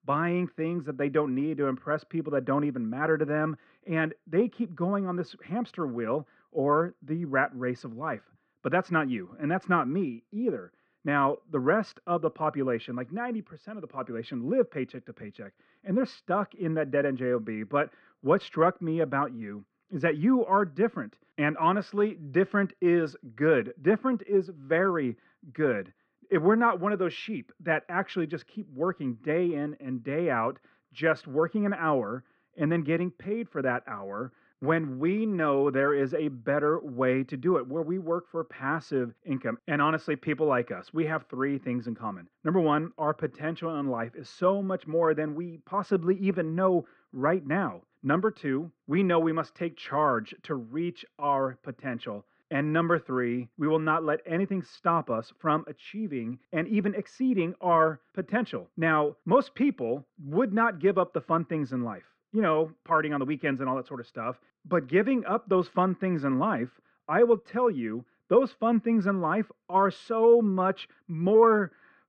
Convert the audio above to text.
buying things that they don't need to impress people that don't even matter to them. And they keep going on this hamster wheel or the rat race of life. But that's not you. And that's not me either. Now, the rest of the population, like 90% of the population, live paycheck to paycheck and they're stuck in that dead end JOB. But what struck me about you. Is that you are different. And honestly, different is good. Different is very good. We're not one of those sheep that actually just keep working day in and day out, just working an hour and then getting paid for that hour when we know there is a better way to do it, where we work for passive income. And honestly, people like us, we have three things in common. Number one, our potential in life is so much more than we possibly even know right now. Number two, we know we must take charge to reach our potential. And number three, we will not let anything stop us from achieving and even exceeding our potential. Now, most people would not give up the fun things in life, you know, partying on the weekends and all that sort of stuff. But giving up those fun things in life, I will tell you, those fun things in life are so much more